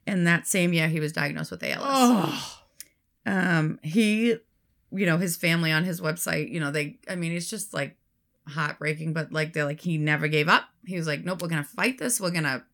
And that same year, he was diagnosed with ALS. Oh. Um, He, you know, his family on his website, you know, they, I mean, it's just, like, heartbreaking. But, like, they're like, he never gave up. He was like, nope, we're going to fight this. We're going to